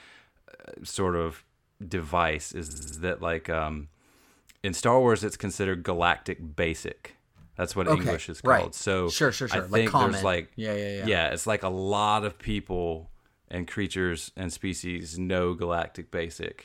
sort of device is that, like, um, in Star Wars, it's considered galactic basic. That's what okay. English is right. called. So, sure, sure, sure. I like, common. Like, yeah, yeah, yeah, yeah. It's like a lot of people and creatures and species know galactic basic.